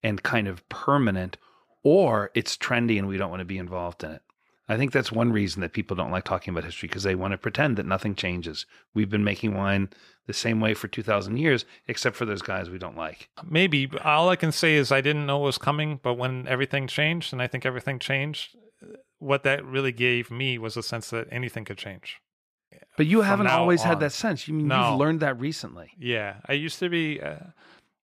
and kind of permanent, or it's trendy and we don't want to be involved in it. I think that's one reason that people don't like talking about history because they want to pretend that nothing changes. We've been making wine the same way for 2,000 years, except for those guys we don't like. Maybe. All I can say is I didn't know what was coming, but when everything changed, and I think everything changed, what that really gave me was a sense that anything could change. But you haven't always on. had that sense. You mean no. you've learned that recently? Yeah, I used to be. Uh,